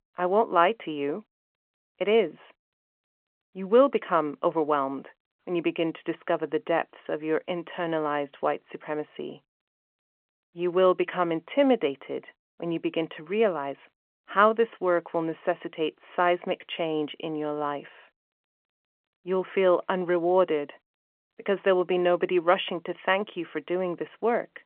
I won't lie to you. It is. You will become overwhelmed when you begin to discover the depths of your internalized white supremacy. You will become intimidated when you begin to realize how this work will necessitate seismic change in your life. You'll feel unrewarded because there will be nobody rushing to thank you for doing this work.